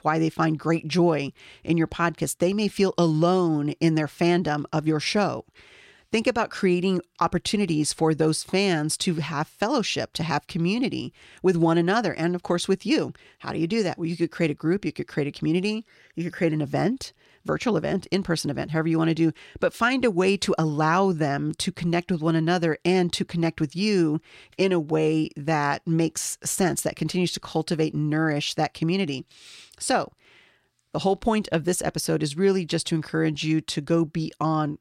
They find great joy in your podcast. They may feel alone in their fandom of your show. Think about creating opportunities for those fans to have fellowship, to have community with one another, and of course with you. How do you do that? Well, you could create a group, you could create a community, you could create an event, virtual event, in person event, however you want to do, but find a way to allow them to connect with one another and to connect with you in a way that makes sense, that continues to cultivate and nourish that community. So, the whole point of this episode is really just to encourage you to go beyond,